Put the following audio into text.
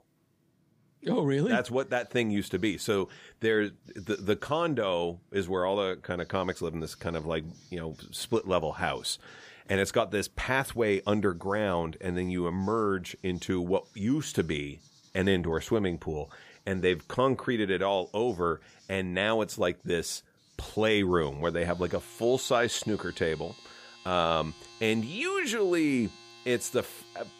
Oh, really? That's what that thing used to be. So there, the, the condo is where all the kind of comics live in this kind of like, you know, split level house. And it's got this pathway underground. And then you emerge into what used to be an indoor swimming pool. And they've concreted it all over. And now it's like this playroom where they have like a full size snooker table. Um, and usually it's the f-